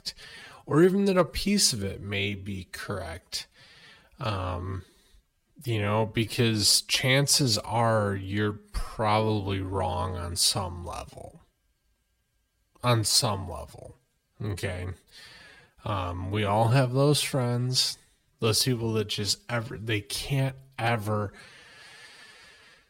or even that a piece of it may be correct. Um, you know because chances are you're probably wrong on some level on some level okay um, we all have those friends those people that just ever they can't ever